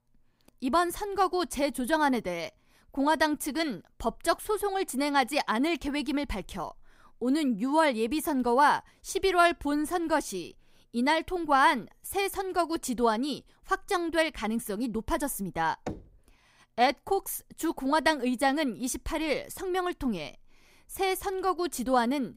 이번 선거구 재조정안에 대해 공화당 측은 법적 소송을 진행하지 않을 계획임을 밝혀 오는 6월 예비선거와 11월 본선거 시 이날 통과한 새 선거구 지도안이 확정될 가능성이 높아졌습니다. 드콕스 주공화당 의장은 28일 성명을 통해 새 선거구 지도안은